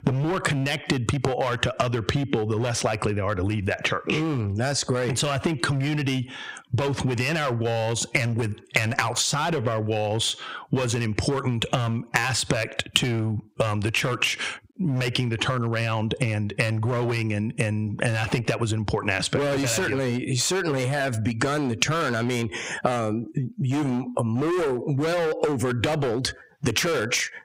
The more connected people are to other people, the less likely they are to leave that church. Mm, that's great. And so I think community, both within our walls and with and outside of our walls, was an important um, aspect to um, the church making the turnaround and, and growing and, and, and I think that was an important aspect. Well, you idea. certainly you certainly have begun the turn. I mean, um, you've m- more well over doubled. The church.